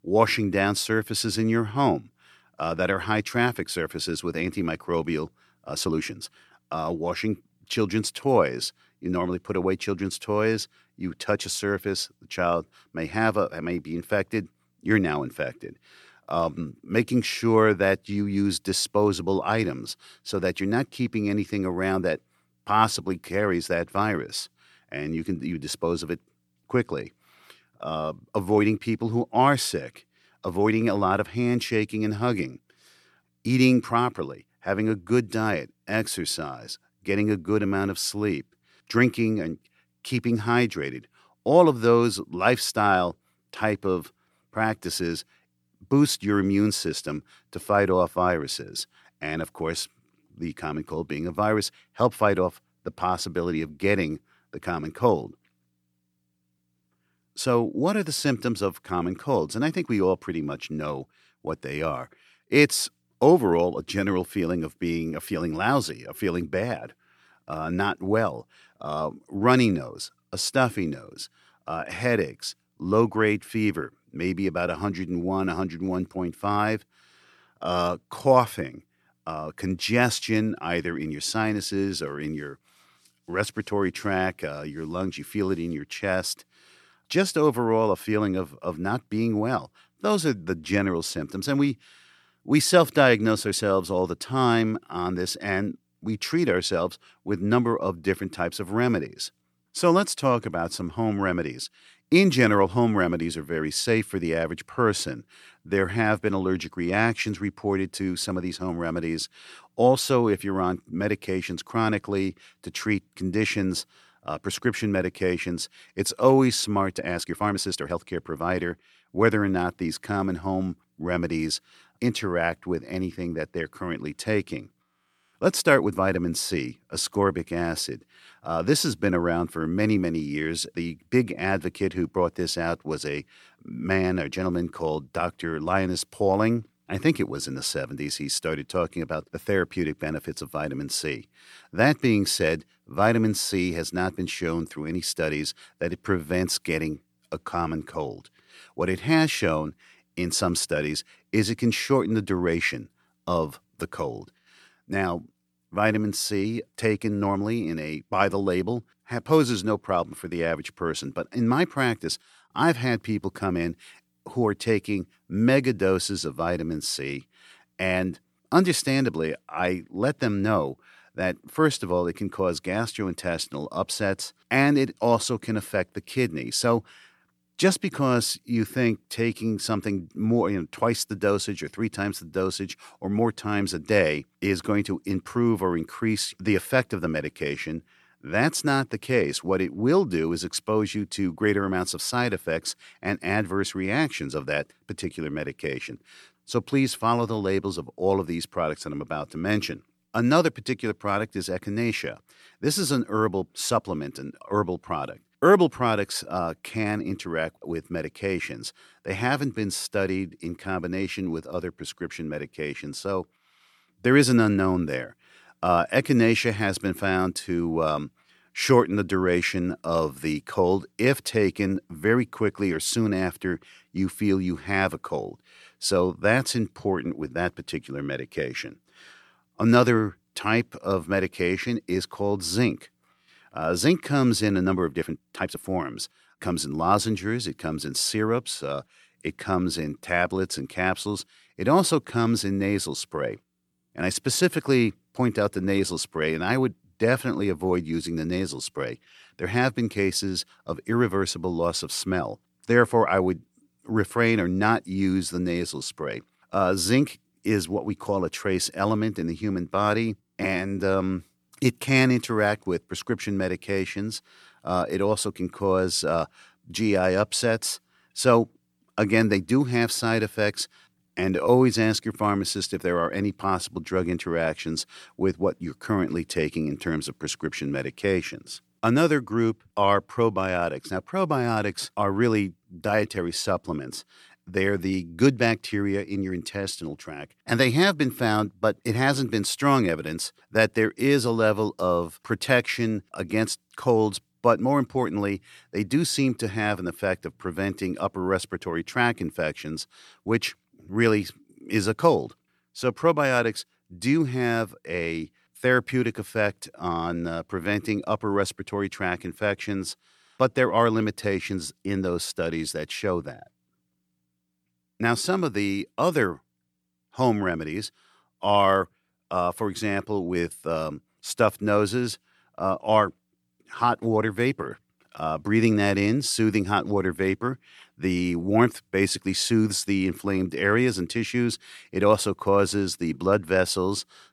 washing down surfaces in your home uh, that are high traffic surfaces with antimicrobial uh, solutions, uh, washing children's toys. You normally put away children's toys. You touch a surface. The child may have a it may be infected. You're now infected. Um, making sure that you use disposable items so that you're not keeping anything around that possibly carries that virus and you, can, you dispose of it quickly. Uh, avoiding people who are sick, avoiding a lot of handshaking and hugging, eating properly, having a good diet, exercise, getting a good amount of sleep, drinking and keeping hydrated. All of those lifestyle type of practices. Boost your immune system to fight off viruses. And of course, the common cold being a virus, help fight off the possibility of getting the common cold. So, what are the symptoms of common colds? And I think we all pretty much know what they are. It's overall a general feeling of being a feeling lousy, a feeling bad, uh, not well, uh, runny nose, a stuffy nose, uh, headaches low-grade fever, maybe about 101, 101.5, uh, coughing, uh, congestion either in your sinuses or in your respiratory tract, uh, your lungs, you feel it in your chest. Just overall a feeling of, of not being well. Those are the general symptoms and we, we self-diagnose ourselves all the time on this and we treat ourselves with number of different types of remedies. So let's talk about some home remedies. In general, home remedies are very safe for the average person. There have been allergic reactions reported to some of these home remedies. Also, if you're on medications chronically to treat conditions, uh, prescription medications, it's always smart to ask your pharmacist or healthcare provider whether or not these common home remedies interact with anything that they're currently taking. Let's start with vitamin C, ascorbic acid. Uh, this has been around for many, many years. The big advocate who brought this out was a man, a gentleman called Dr. Linus Pauling. I think it was in the 70s he started talking about the therapeutic benefits of vitamin C. That being said, vitamin C has not been shown through any studies that it prevents getting a common cold. What it has shown, in some studies, is it can shorten the duration of the cold now vitamin c taken normally in a by the label ha- poses no problem for the average person but in my practice i've had people come in who are taking mega doses of vitamin c and understandably i let them know that first of all it can cause gastrointestinal upsets and it also can affect the kidney so just because you think taking something more, you know, twice the dosage, or three times the dosage, or more times a day is going to improve or increase the effect of the medication, that's not the case. What it will do is expose you to greater amounts of side effects and adverse reactions of that particular medication. So please follow the labels of all of these products that I'm about to mention. Another particular product is Echinacea. This is an herbal supplement, an herbal product. Herbal products uh, can interact with medications. They haven't been studied in combination with other prescription medications, so there is an unknown there. Uh, Echinacea has been found to um, shorten the duration of the cold if taken very quickly or soon after you feel you have a cold. So that's important with that particular medication. Another type of medication is called zinc. Uh, zinc comes in a number of different types of forms it comes in lozenges it comes in syrups uh, it comes in tablets and capsules it also comes in nasal spray and i specifically point out the nasal spray and i would definitely avoid using the nasal spray there have been cases of irreversible loss of smell therefore i would refrain or not use the nasal spray uh, zinc is what we call a trace element in the human body and um, it can interact with prescription medications. Uh, it also can cause uh, GI upsets. So, again, they do have side effects, and always ask your pharmacist if there are any possible drug interactions with what you're currently taking in terms of prescription medications. Another group are probiotics. Now, probiotics are really dietary supplements. They're the good bacteria in your intestinal tract. And they have been found, but it hasn't been strong evidence that there is a level of protection against colds. But more importantly, they do seem to have an effect of preventing upper respiratory tract infections, which really is a cold. So probiotics do have a therapeutic effect on uh, preventing upper respiratory tract infections, but there are limitations in those studies that show that now some of the other home remedies are uh, for example with um, stuffed noses uh, are hot water vapor uh, breathing that in soothing hot water vapor the warmth basically soothes the inflamed areas and tissues it also causes the blood vessels